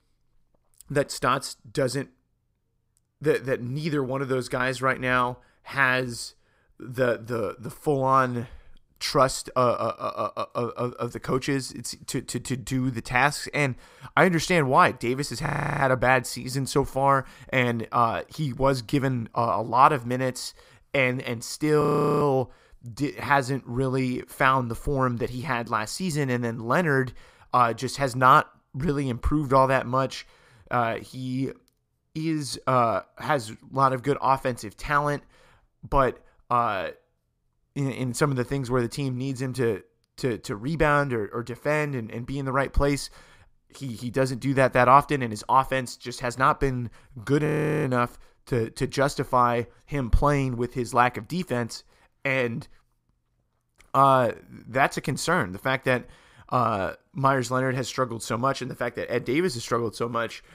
that stotts doesn't that that neither one of those guys right now has the the, the full on trust uh, uh, uh, uh, uh, of the coaches it's to, to, to do the tasks and i understand why davis has had a bad season so far and uh he was given a lot of minutes and and still Hasn't really found the form that he had last season, and then Leonard, uh, just has not really improved all that much. Uh, he is uh, has a lot of good offensive talent, but uh, in, in some of the things where the team needs him to to, to rebound or, or defend and, and be in the right place, he he doesn't do that that often. And his offense just has not been good enough to to justify him playing with his lack of defense and uh that's a concern the fact that uh Myers Leonard has struggled so much and the fact that Ed Davis has struggled so much